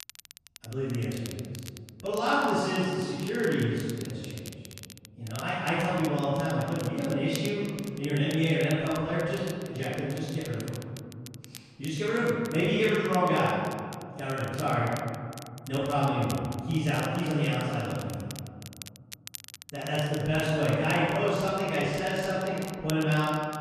I believe the answer is yes. But a lot of this is the security has, has changed. You know, I, I tell people all the time, like, look, if you have an issue and you're an NBA or an NFL player, just eject them, just get rid of them. You just get rid of them. Maybe you get rid of the wrong guy got rid of him sorry no problem anymore he's out he's on the outside looking in That that's the best way guy throws something guy says something point him out